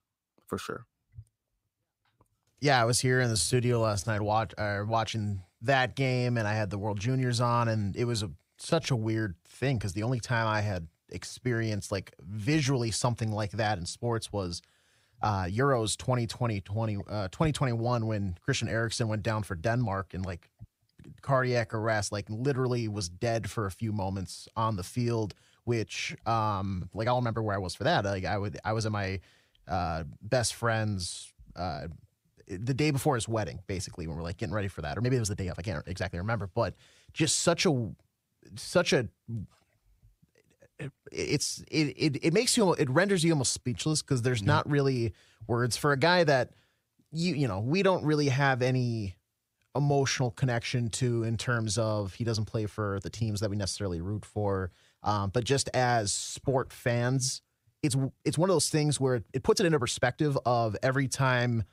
For sure. Yeah, I was here in the studio last night watch uh watching that game and I had the World Juniors on, and it was a, such a weird thing because the only time I had experienced like visually something like that in sports was uh Euros 2020, uh 2021 when Christian Erickson went down for Denmark and like cardiac arrest, like literally was dead for a few moments on the field, which, um, like I'll remember where I was for that. Like I would, I was at my, uh, best friend's, uh, the day before his wedding, basically when we're like getting ready for that. Or maybe it was the day off. I can't exactly remember, but just such a, such a, it, it's, it, it, it makes you, it renders you almost speechless. Cause there's yeah. not really words for a guy that you, you know, we don't really have any, Emotional connection to, in terms of, he doesn't play for the teams that we necessarily root for, um, but just as sport fans, it's it's one of those things where it, it puts it in a perspective of every time